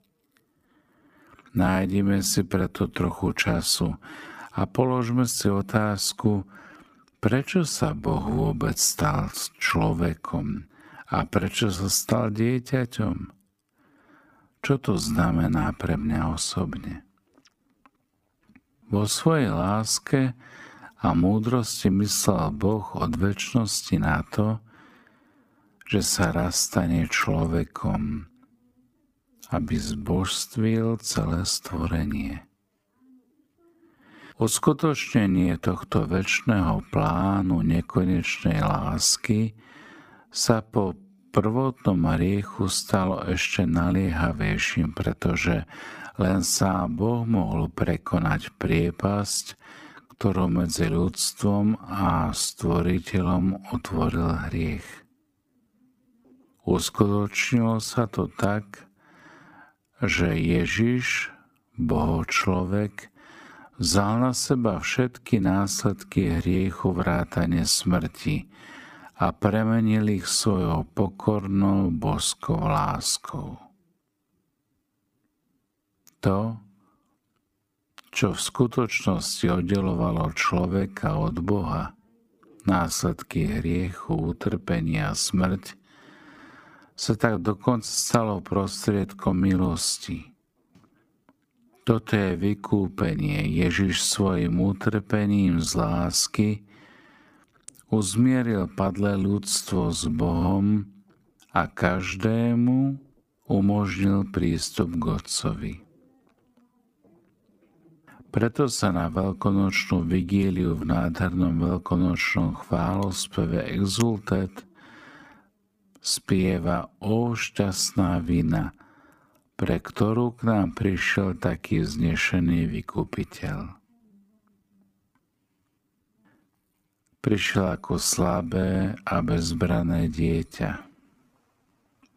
Nájdime si preto trochu času a položme si otázku, prečo sa Boh vôbec stal s človekom. A prečo sa stal dieťaťom? Čo to znamená pre mňa osobne? Vo svojej láske a múdrosti myslel Boh od väčšnosti na to, že sa rastane človekom, aby zbožstvil celé stvorenie. Oskutočnenie tohto väčšného plánu nekonečnej lásky sa po prvotnom riechu stalo ešte naliehavejším, pretože len sám Boh mohol prekonať priepasť, ktorú medzi ľudstvom a stvoriteľom otvoril hriech. Uskutočnilo sa to tak, že Ježiš, Boho človek, vzal na seba všetky následky hriechu vrátane smrti a premenil ich svojou pokornou boskou láskou. To, čo v skutočnosti oddelovalo človeka od Boha, následky hriechu, utrpenia a smrť, sa tak dokonca stalo prostriedkom milosti. Toto je vykúpenie. Ježiš svojim utrpením z lásky uzmieril padlé ľudstvo s Bohom a každému umožnil prístup k otcovi. Preto sa na veľkonočnú vigíliu v nádhernom veľkonočnom chválospeve Exultet spieva o šťastná vina, pre ktorú k nám prišiel taký znešený vykupiteľ. Prišiel ako slabé a bezbrané dieťa.